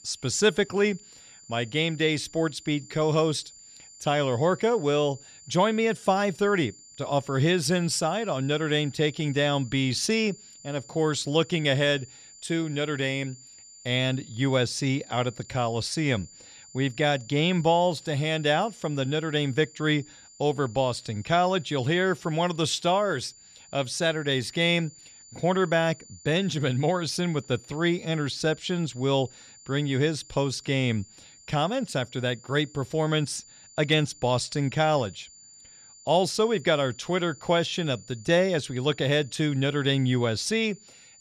specifically, my Game Day Sports Speed co-host, Tyler Horka, will join me at 5:30 to offer his insight on Notre Dame taking down BC and of course looking ahead to Notre Dame and USC out at the Coliseum. We've got game balls to hand out from the Notre Dame victory over Boston College. You'll hear from one of the stars of Saturday's game. Cornerback Benjamin Morrison, with the three interceptions, will bring you his post-game comments after that great performance against Boston College. Also, we've got our Twitter question of the day as we look ahead to Notre Dame USC,